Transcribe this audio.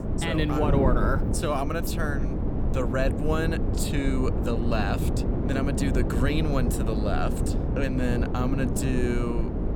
and in I'm, what order. So I'm gonna turn the red one to the left. Then I'm gonna do the green one to the left. And then I'm gonna do,